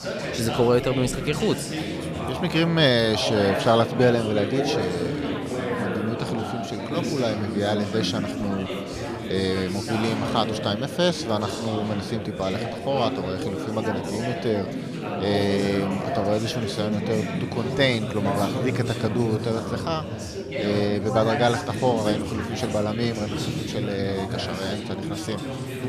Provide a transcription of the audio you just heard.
שזה קורה יותר במשחקי חוץ. יש מקרים uh, שאפשר להצביע עליהם ולהגיד שהמדיניות החילופים של קלופ אולי מביאה לזה שאנחנו... מובילים 1 או 2-0, ואנחנו מנסים טיפה ללכת אחורה, אתה רואה חילופים הגנתיים יותר, אתה רואה איזשהו ניסיון יותר to contain, כלומר להחזיק את הכדור יותר אצלך, ובהדרגה ללכת אחורה, ראינו חילופים של בלמים, ראינו חילופים של קשרי אמצע נכנסים.